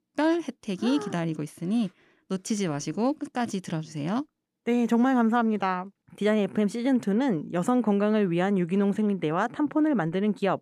혜택이 기다리고 있으니 놓치지 마시고 끝까지 들어주세요. 네, 정말 감사합니다. 디자인 FM 시즌2는 여성 건강을 위한 유기농 생리대와 탐폰을 만드는 기업,